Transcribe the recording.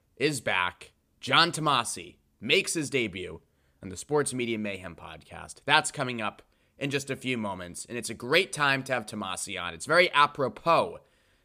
is back. John Tomasi makes his debut on the Sports Media Mayhem Podcast. That's coming up in just a few moments. And it's a great time to have Tomasi on. It's very apropos.